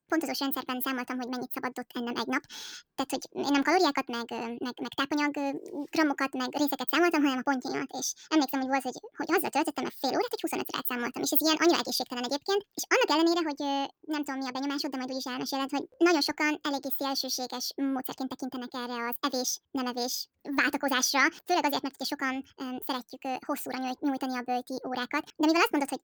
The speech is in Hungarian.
pontozós rendszerben számoltam, hogy mennyit szabadott ennem egy nap. Tehát, hogy én nem kalóriákat, meg meg, meg, tápanyag, grammokat, meg részeket számoltam, hanem a pontjaimat. És emlékszem, hogy volt, az, hogy, hogy azzal töltöttem e fél órát, hogy 25 órát számoltam. És ez ilyen annyira egészségtelen egyébként. És annak ellenére, hogy nem tudom, mi a benyomásod, de majd úgy is elmeséled, hogy nagyon sokan eléggé szélsőséges módszerként tekintenek erre az evés-nem evés váltakozásra, főleg azért, mert ugye sokan um, szeretjük uh, hosszúra nyújt, nyújtani a bőti órákat. De mivel azt mondod, hogy